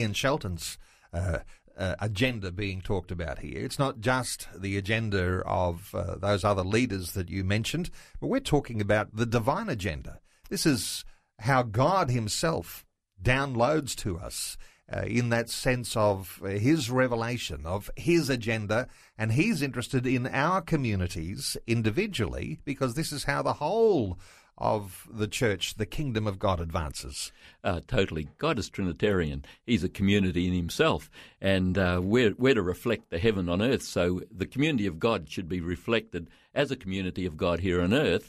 Shelton's uh, uh, agenda being talked about here. It's not just the agenda of uh, those other leaders that you mentioned, but we're talking about the divine agenda. This is how God Himself downloads to us uh, in that sense of His revelation, of His agenda, and He's interested in our communities individually because this is how the whole of the church, the kingdom of God advances. Uh, totally. God is Trinitarian. He's a community in himself, and uh, we're, we're to reflect the heaven on earth. So the community of God should be reflected as a community of God here on